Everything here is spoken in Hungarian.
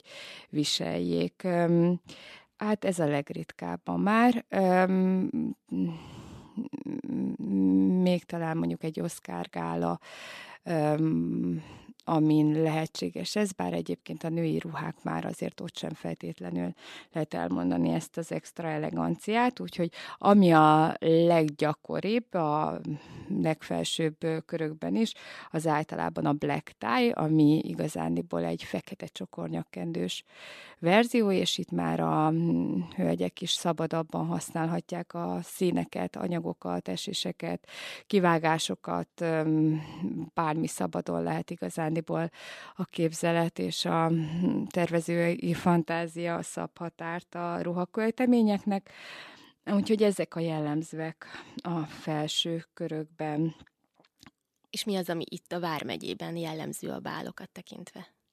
viseljék. Hát ez a legritkább a már. Még talán mondjuk egy oszkárgála amin lehetséges ez, bár egyébként a női ruhák már azért ott sem feltétlenül lehet elmondani ezt az extra eleganciát, úgyhogy ami a leggyakoribb, a legfelsőbb körökben is, az általában a black tie, ami igazániból egy fekete csokornyakkendős verzió, és itt már a hölgyek is szabadabban használhatják a színeket, anyagokat, eséseket, kivágásokat, bármi szabadon lehet igazán a képzelet és a tervezői fantázia szab határt a ruhaköjteményeknek. Úgyhogy ezek a jellemzvek a felső körökben. És mi az, ami itt a Vármegyében jellemző a bálokat tekintve?